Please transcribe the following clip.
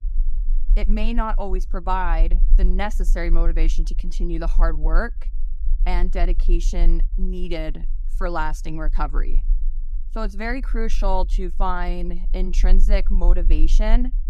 it may not always provide the necessary motivation to continue the hard work and dedication needed for lasting recovery so it's very crucial to find intrinsic motivation